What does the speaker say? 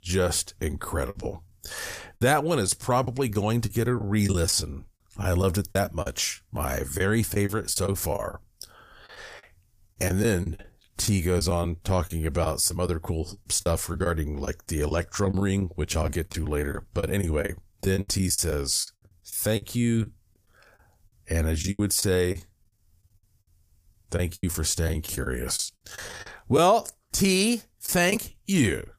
just incredible. That one is probably going to get a re-listen. I loved it that much. My very favorite so far. And then T goes on talking about some other cool stuff regarding like the electrum ring, which I'll get to later. But anyway, then T says, thank you. And as you would say, Thank you for staying curious. Well, T, thank you.